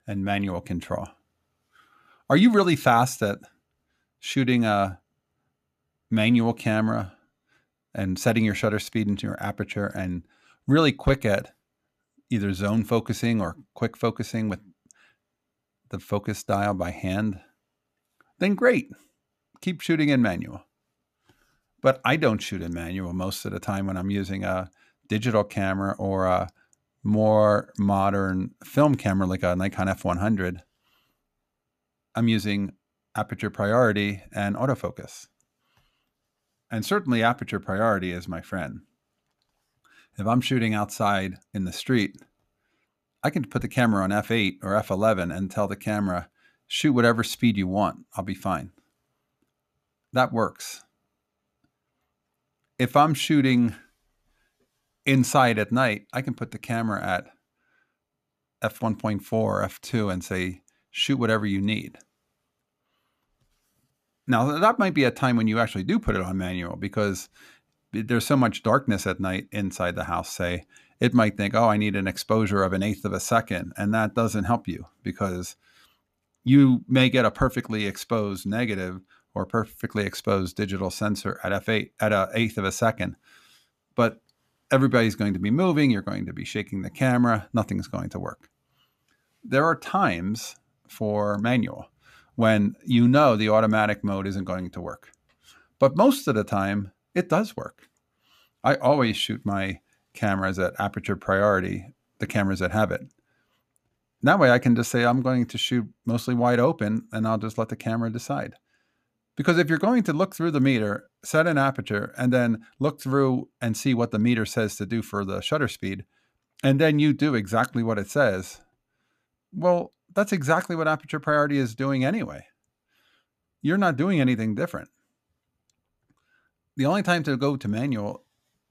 and manual control. Are you really fast at shooting a manual camera and setting your shutter speed into your aperture and really quick at either zone focusing or quick focusing with the focus dial by hand? Then great, keep shooting in manual. But I don't shoot in manual most of the time when I'm using a Digital camera or a more modern film camera like a Nikon F100, I'm using aperture priority and autofocus. And certainly, aperture priority is my friend. If I'm shooting outside in the street, I can put the camera on f8 or f11 and tell the camera, shoot whatever speed you want, I'll be fine. That works. If I'm shooting Inside at night, I can put the camera at f1.4, f2, and say, shoot whatever you need. Now, that might be a time when you actually do put it on manual because there's so much darkness at night inside the house, say, it might think, oh, I need an exposure of an eighth of a second. And that doesn't help you because you may get a perfectly exposed negative or perfectly exposed digital sensor at f8, at an eighth of a second. But Everybody's going to be moving, you're going to be shaking the camera, nothing's going to work. There are times for manual when you know the automatic mode isn't going to work. But most of the time, it does work. I always shoot my cameras at aperture priority, the cameras that have it. That way, I can just say, I'm going to shoot mostly wide open, and I'll just let the camera decide. Because if you're going to look through the meter, set an aperture, and then look through and see what the meter says to do for the shutter speed, and then you do exactly what it says, well, that's exactly what aperture priority is doing anyway. You're not doing anything different. The only time to go to manual